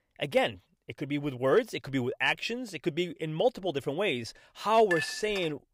again it could be with words it could be with actions it could be in multiple different ways how we're saying